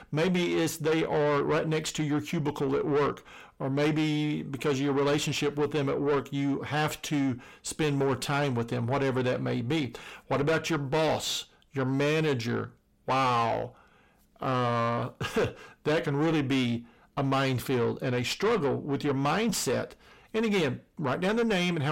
Maybe it's they are right next to your cubicle at work, or maybe because of your relationship with them at work, you have to spend more time with them, whatever that may be. What about your boss, your manager? Wow, uh, that can really be a minefield and a struggle with your mindset and again write down their name and